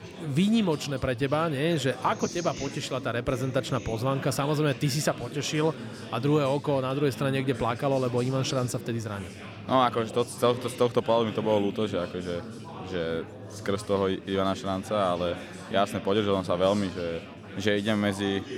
výnimočné pre teba, nie? že ako teba potešila tá reprezentačná pozvanka, samozrejme ty si sa potešil a druhé oko na druhej strane kde plakalo, lebo Ivan Šranca vtedy zranil. No akože z to, to, to, tohto, tohto mi to bolo ľúto, že akože, že skrz toho Ivana Šranca, ale jasne, podržal som sa veľmi, že, že idem medzi